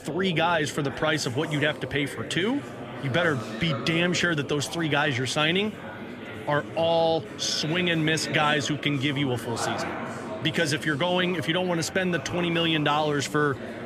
three guys for the price of what you'd have to pay for two you better be damn sure that those three guys you're signing are all swing and miss guys who can give you a full season. Because if you're going, if you don't want to spend the $20 million for